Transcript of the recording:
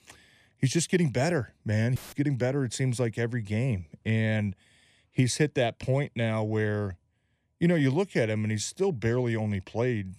he's just getting better man he's getting better it seems like every game and he's hit that point now where you know you look at him and he's still barely only played